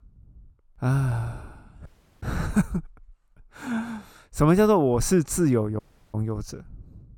啊。” 什么叫做我是自由拥有者